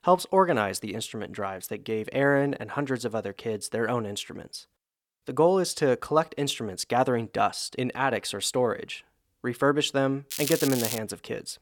helps organize the instrument drives that gave Aaron and hundreds of other kids their own instruments. The goal is to collect instruments gathering dust in attics or storage, refurbish them, and get them in the hands of kids.